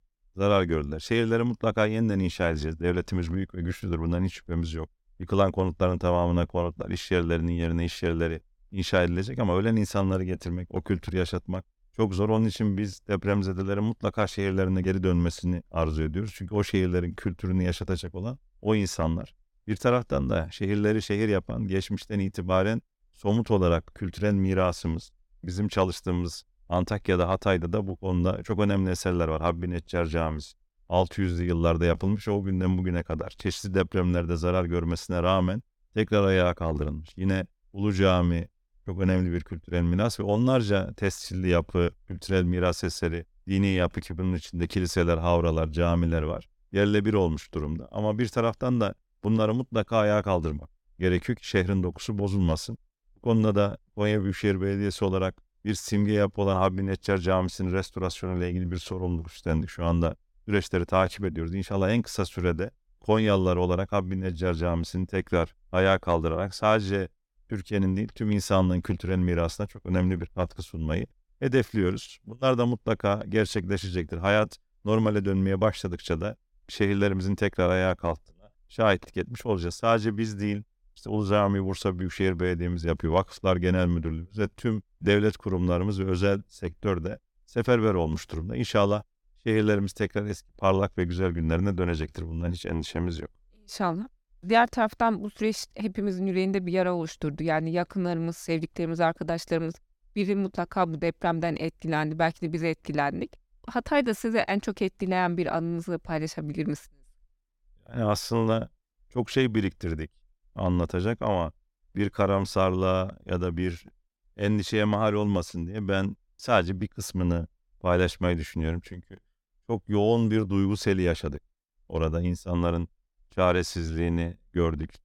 zarar gördüler. Şehirleri mutlaka yeniden inşa edeceğiz. Devletimiz büyük ve güçlüdür. Bundan hiç şüphemiz yok. Yıkılan konutların tamamına konutlar, iş yerlerinin yerine iş yerleri inşa edilecek. Ama ölen insanları getirmek, o kültürü yaşatmak çok zor onun için biz depremzedelerin mutlaka şehirlerine geri dönmesini arzu ediyoruz. Çünkü o şehirlerin kültürünü yaşatacak olan o insanlar. Bir taraftan da şehirleri şehir yapan geçmişten itibaren somut olarak kültürel mirasımız. Bizim çalıştığımız Antakya'da, Hatay'da da bu konuda çok önemli eserler var. Habbinet Camii 600'lü yıllarda yapılmış. O günden bugüne kadar çeşitli depremlerde zarar görmesine rağmen tekrar ayağa kaldırılmış. Yine Ulu Cami çok önemli bir kültürel miras ve onlarca tescilli yapı, kültürel miras eseri, dini yapı ki bunun içinde kiliseler, havralar, camiler var. Yerle bir olmuş durumda. Ama bir taraftan da bunları mutlaka ayağa kaldırmak gerekiyor ki şehrin dokusu bozulmasın. Bu konuda da Konya Büyükşehir Belediyesi olarak bir simge yapı olan Habbi Camisi'nin restorasyonu ile ilgili bir sorumluluk üstlendik. Şu anda süreçleri takip ediyoruz. İnşallah en kısa sürede Konyalılar olarak Habbi Neccar Camisi'ni tekrar ayağa kaldırarak sadece Türkiye'nin değil tüm insanlığın kültürel mirasına çok önemli bir katkı sunmayı hedefliyoruz. Bunlar da mutlaka gerçekleşecektir. Hayat normale dönmeye başladıkça da şehirlerimizin tekrar ayağa kalktığına şahitlik etmiş olacağız. Sadece biz değil, işte Ulu Bursa Büyükşehir Belediye'miz yapıyor, Vakıflar Genel Müdürlüğümüz ve tüm devlet kurumlarımız ve özel sektör de seferber olmuş durumda. İnşallah şehirlerimiz tekrar eski parlak ve güzel günlerine dönecektir. Bundan hiç endişemiz yok. İnşallah. Diğer taraftan bu süreç hepimizin yüreğinde bir yara oluşturdu. Yani yakınlarımız, sevdiklerimiz, arkadaşlarımız biri mutlaka bu depremden etkilendi. Belki de biz etkilendik. Hatay'da size en çok etkileyen bir anınızı paylaşabilir misiniz? Yani aslında çok şey biriktirdik anlatacak ama bir karamsarlığa ya da bir endişeye mahal olmasın diye ben sadece bir kısmını paylaşmayı düşünüyorum çünkü çok yoğun bir duygu seli yaşadık orada insanların çaresizliğini gördük.